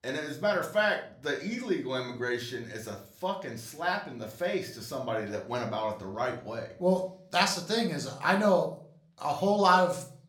and as a matter of fact, the illegal immigration is a fucking slap in the face to somebody that went about it the right way. Well, that's the thing is, I know a whole lot of